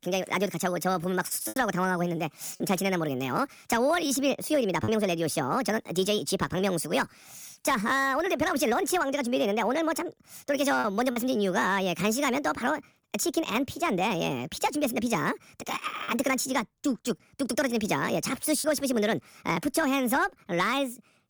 굉장히 라디오도 같이 하고 저 보면 막 쑥쑥쑥하고 당황하고 했는데 좀잘 지내나 모르겠네요. 자, 5월 20일 수요일입니다. 박명수의 레디오쇼. 저는 DJ g 팍박명수고요 자 아, 오늘도 변함없이 런치 의 왕자가 준비되어 있는데 오늘 뭐참또 이렇게 저 먼저 말씀드린 이유가 예, 간식하면 또 바로 치킨 앤 피자인데 예. 피자 준비했습니다 피자 뜨끈 뜨끈한 치즈가 쭉쭉 뚝뚝 떨어지는 피자 예. 잡수시고 싶으신 분들은 Put your hands up, r i s e